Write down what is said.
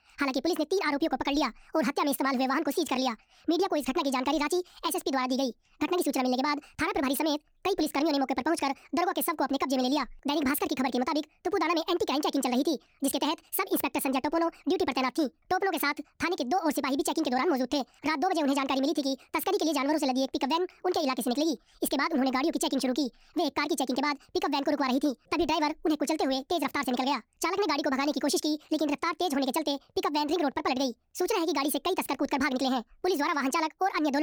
हालांकि पुलिस ने तीन आरोपियों को पकड़ लिया और हत्या में इस्तेमाल हुए वाहन को सीज कर लिया मीडिया को इस घटना की जानकारी रांची एस द्वारा दी गई घटना की सूचना मिलने के बाद थाना प्रभारी समेत कई पुलिसकर्मियों ने मौके पर पहुंचकर दरोगा के सब को अपने कब्जे में ले लिया दैनिक भास्कर की खबर के मुताबिक तुपूदाना तो में एंटी क्राइम चेकिंग चल रही थी जिसके तहत सब इंस्पेक्टर संध्या टोपोनो ड्यूटी पर तैनात थी टोपनो के साथ थाने के दो और सिपाही भी चेकिंग के दौरान मौजूद थे रात दो बजे उन्हें जानकारी मिली थी कि तस्करी के लिए जानवरों से लदी एक पिकअप वैन उनके इलाके से निकलेगी इसके बाद उन्होंने गाड़ियों की चेकिंग शुरू की वे एक कार की चेकिंग के बाद पिकअप वैन को रुकवा रही थी तभी ड्राइवर उन्हें कुचलते हुए तेज रफ्तार से निकल गया चालक ने गाड़ी को भगाने की कोशिश की लेकिन रफ्तार तेज होने के चलते पिकअप वैन रिंग रोड पर पलट गई सूचना है कि गाड़ी से कई तस्कर कूदकर भाग निकले हैं पुलिस द्वारा वाहन चालक और अन्य दो